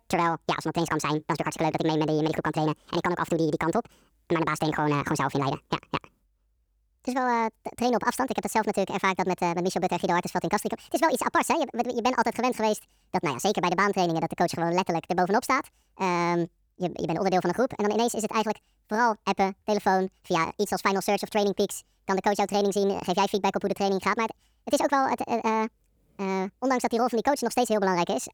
Terwijl, ja, als we op trainingskamp zijn, dan is het natuurlijk hartstikke leuk dat ik mee met die, met die groep kan trainen. En ik kan ook af en toe die, die kant op. Maar naar baas train ik gewoon, uh, gewoon zelf in Leiden. Ja, ja. Dus wel. Uh... Trainen op afstand. Ik heb dat zelf natuurlijk ervaart dat met, uh, met Michel Butter en Guido Hartesveld dus in Kastrikam. Het is wel iets aparts. Hè? Je, je bent altijd gewend geweest. dat nou ja, zeker bij de baantrainingen. dat de coach gewoon letterlijk erbovenop staat. Um, je, je bent onderdeel van een groep. en dan ineens is het eigenlijk vooral appen, telefoon. via iets als Final Search of Training Peaks. kan de coach jouw training zien. geef jij feedback op hoe de training gaat. Maar het, het is ook wel. Het, uh, uh, uh, ondanks dat die rol van die coach nog steeds heel belangrijk is...